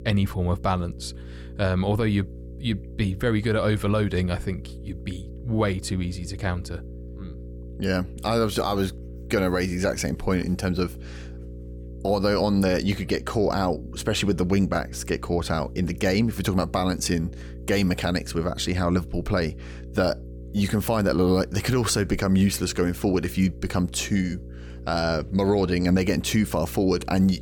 any form of balance. Um, although you you'd be very good at overloading, I think you'd be way too easy to counter. Yeah, I was I was going to raise the exact same point in terms of although on there you could get caught out, especially with the wing backs, get caught out in the game. If we're talking about balancing game mechanics with actually how Liverpool play, that you can find that they could also become useless going forward if you become too. Uh, marauding, and they're getting too far forward. And y-